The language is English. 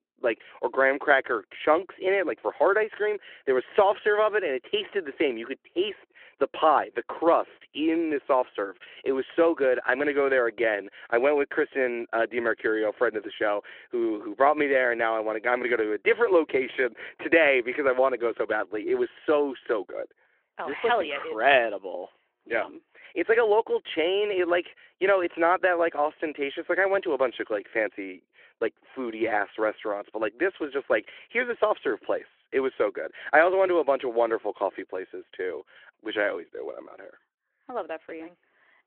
like or graham cracker chunks in it, like for hard ice cream. There was soft serve of it, and it tasted the same. You could taste the pie, the crust in the soft serve. It was so good. I'm gonna go there again. I went with Kristen uh, De Mercurio, friend of the show, who who brought me there, and now I want to. I'm gonna go to a different location today because I want to go so badly. It was so so good. Oh, this hell looks incredible. Yeah, yeah. Um, it's like a local chain. It, like, you know, it's not that like ostentatious. Like I went to a bunch of like fancy, like foodie ass restaurants. But like this was just like, here's a soft serve place. It was so good. I also went to a bunch of wonderful coffee places, too, which I always do when I'm out here. I love that for That's you. Thing.